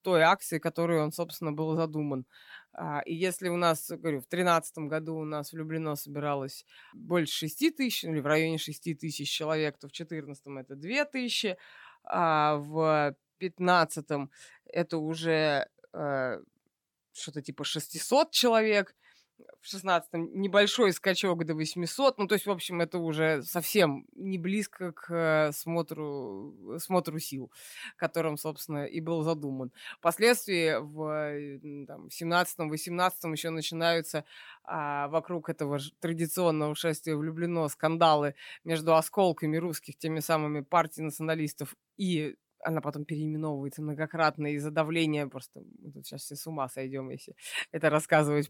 той акцией, которую он, собственно, был задуман. И если у нас, говорю, в 2013 году у нас в Люблино собиралось больше 6 тысяч, или в районе 6 тысяч человек, то в 2014 это 2 тысячи, а в 2015 это уже что-то типа 600 человек, в 16-м небольшой скачок до 800, ну, то есть, в общем, это уже совсем не близко к смотру, смотру сил, которым, собственно, и был задуман. Впоследствии в семнадцатом, 17-м, 18-м еще начинаются а, вокруг этого традиционного шествия влюблено скандалы между осколками русских, теми самыми партий националистов и она потом переименовывается многократно из-за давления просто мы тут сейчас все с ума сойдем если это